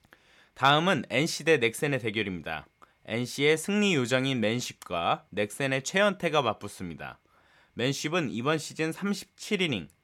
다음은 NC 대 넥센의 대결입니다. NC의 승리 요정인 맨쉽과 넥센의 최연태가 맞붙습니다. 맨쉽은 이번 시즌 37이닝